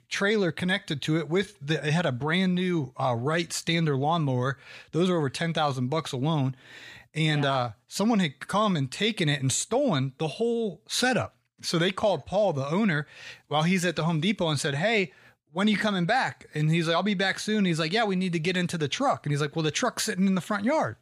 trailer connected to it, with the, it had a brand new uh, right standard lawnmower. Those were over 10000 bucks alone. And yeah. uh, someone had come and taken it and stolen the whole setup. So they called Paul, the owner, while he's at the Home Depot and said, Hey, when are you coming back? And he's like, I'll be back soon. And he's like, Yeah, we need to get into the truck. And he's like, Well, the truck's sitting in the front yard,